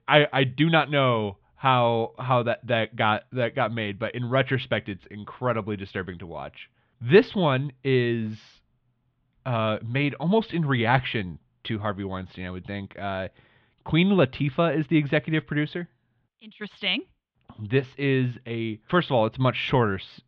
I I do not know how how that, that got that got made, but in retrospect it's incredibly disturbing to watch. This one is uh, made almost in reaction to Harvey Weinstein, I would think. Uh, Queen Latifah is the executive producer. Interesting. This is a first of all, it's a much shorter